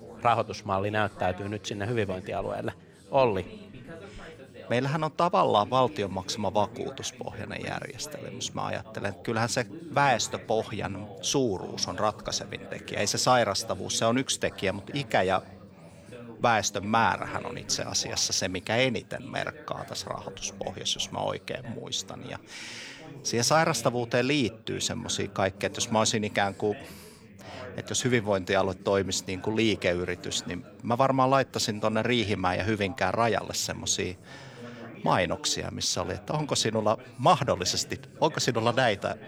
rahoitusmalli näyttäytyy nyt sinne hyvinvointialueelle, Olli? Meillähän on tavallaan valtion maksama vakuutuspohjainen järjestelmä, mä ajattelen, että kyllähän se väestöpohjan suuruus on ratkaisevin tekijä, ei se sairastavuus, se on yksi tekijä, mutta ikä ja väestön määrähän on itse asiassa se, mikä eniten merkkaa tässä rahoituspohjassa, jos mä oikein muistan. Ja siihen sairastavuuteen liittyy semmoisia kaikkea, että jos mä olisin ikään kuin, että jos hyvinvointialue toimisi niin kuin liikeyritys, niin mä varmaan laittaisin tuonne Riihimään ja Hyvinkään rajalle semmoisia mainoksia, missä oli, että onko sinulla mahdollisesti, onko sinulla näitä